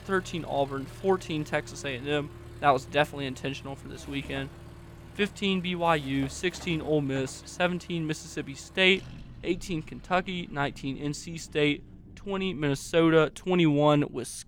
13 Auburn, 14 Texas A&M. That was definitely intentional for this weekend. 15 BYU, 16 Ole Miss, 17 Mississippi State, 18 Kentucky, 19 NC State. 20 Minnesota, 21